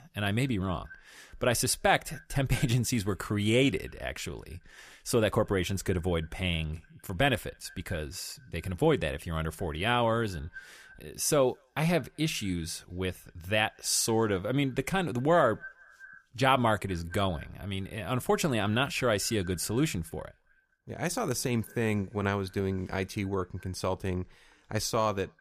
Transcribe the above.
and I may be wrong, but I suspect temp agencies were created actually so that corporations could avoid paying for benefits because they can avoid that if you're under 40 hours and, so, I have issues with that sort of I mean the kind of where our job market is going. I mean, unfortunately, I'm not sure I see a good solution for it. yeah, I saw the same thing when I was doing IT work and consulting. I saw that